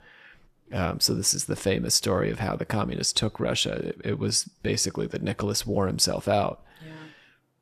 Um, so this is the famous story of how the Communists took Russia. It, it was basically that Nicholas wore himself out.